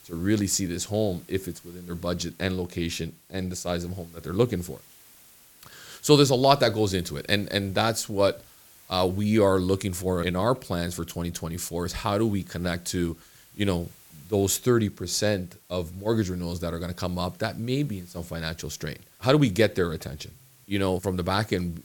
to really see this home if it's within their budget and location and the size of the home that they're looking for. So there's a lot that goes into it. And and that's what uh, we are looking for in our plans for 2024 is how do we connect to, you know, those 30% of mortgage renewals that are going to come up that may be in some financial strain? How do we get their attention? You know, from the back end